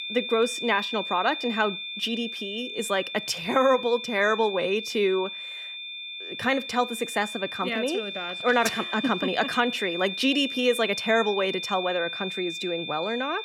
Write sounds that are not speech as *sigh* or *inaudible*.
the gross national product and how GDP is like a terrible terrible way to kind of tell the success of a company yeah, it's really bad. *laughs* or not a, a company a country like GDP is like a terrible way to tell whether a country is doing well or